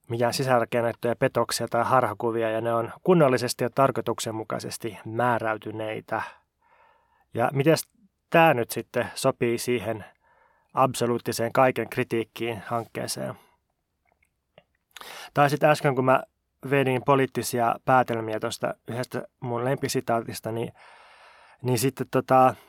mitään sisärakennettuja petoksia tai harhakuvia, ja ne on kunnollisesti ja tarkoituksenmukaisesti määräytyneitä. Ja miten tämä nyt sitten sopii siihen absoluuttiseen kaiken kritiikkiin hankkeeseen? Tai äsken, kun mä vedin poliittisia päätelmiä tuosta yhdestä mun lempisitaatista, niin niin sitten, tota,